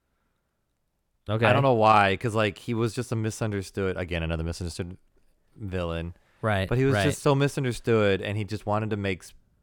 Okay, I don't know why, because like he was just a misunderstood, again another misunderstood villain, right? But he was right. just so misunderstood, and he just wanted to make